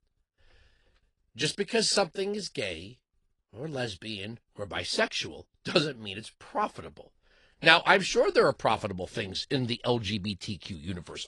Just because something is gay or lesbian or bisexual doesn't mean it's profitable. Now, I'm sure there are profitable things in the LGBTQ universe.